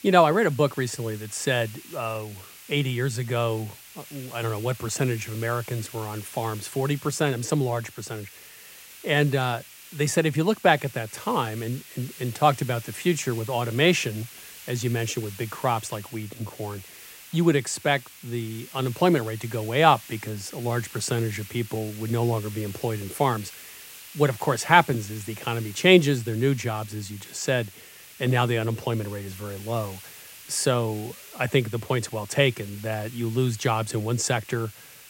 You know, I read a book recently that said uh, 80 years ago. I don't know what percentage of Americans were on farms, 40%, I mean, some large percentage. And uh, they said if you look back at that time and, and, and talked about the future with automation, as you mentioned, with big crops like wheat and corn, you would expect the unemployment rate to go way up because a large percentage of people would no longer be employed in farms. What, of course, happens is the economy changes, there are new jobs, as you just said, and now the unemployment rate is very low. So, I think the point's well taken that you lose jobs in one sector